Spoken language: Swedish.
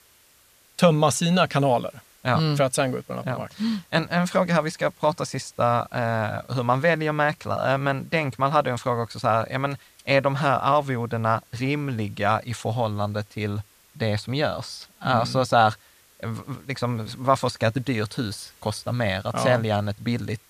tömma sina kanaler ja. för att sen gå ut på den här ja. en, en fråga här, vi ska prata sista, eh, hur man väljer mäklare. Men Denkmal hade en fråga också, så här, ja, men, är de här arvodena rimliga i förhållande till det som görs? Mm. Alltså, så här, Liksom, varför ska ett dyrt hus kosta mer att ja. sälja